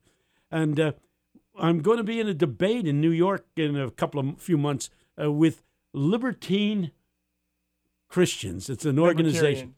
and uh, i'm going to be in a debate in new york in a couple of few months uh, with libertine Christians. It's an libertarian. organization.